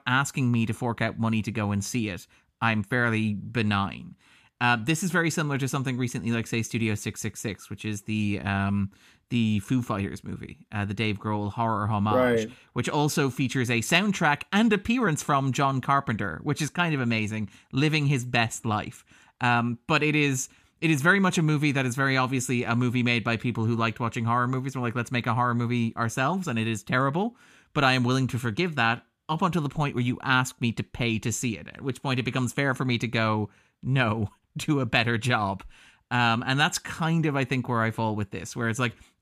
asking me to fork out money to go and see it i'm fairly benign uh, this is very similar to something recently like say studio 666 which is the um, the foo fighters movie uh, the dave grohl horror homage right. which also features a soundtrack and appearance from john carpenter which is kind of amazing living his best life um, but it is it is very much a movie that is very obviously a movie made by people who liked watching horror movies. We're like, let's make a horror movie ourselves, and it is terrible. But I am willing to forgive that up until the point where you ask me to pay to see it, at which point it becomes fair for me to go, no, do a better job. Um, and that's kind of, I think, where I fall with this, where it's like,